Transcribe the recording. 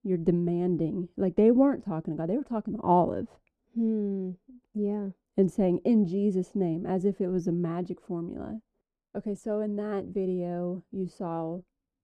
You're demanding, like they weren't talking to God, they were talking to Olive. Hmm. Yeah. And saying, in Jesus' name, as if it was a magic formula. Okay. So, in that video, you saw